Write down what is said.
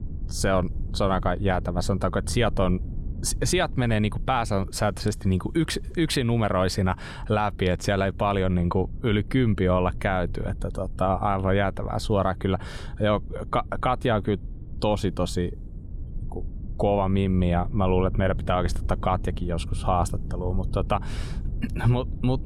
se, on, se on aika jäätävä. Sanotaanko, että sieltä si, menee niin niin yksi yksinumeroisina läpi, että siellä ei paljon niin kuin yli kymppiä olla käyty. Että, tota, aivan jäätävää suoraan, kyllä. Joo, Katja on kyllä tosi, tosi niin kuin kova mimmi ja mä luulen, että meidän pitää oikeastaan ottaa Katjakin joskus haastatteluun. Mutta tota, mut, mut,